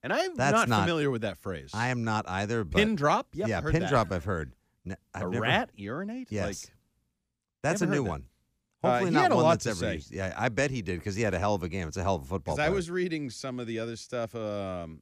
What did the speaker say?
And I'm That's not familiar not, with that phrase. I am not either. But pin drop? Yep, yeah. Heard pin that. drop, I've heard. I've a never, rat urinate? Yes. Like, That's a new that. one. Hopefully uh, not he had a lot to say. Yeah, I bet he did because he had a hell of a game. It's a hell of a football. I was reading some of the other stuff. Um,